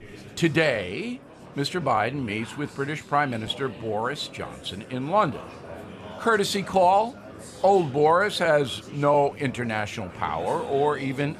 today mr biden meets with british prime minister boris johnson in london courtesy call. Old Boris has no international power or even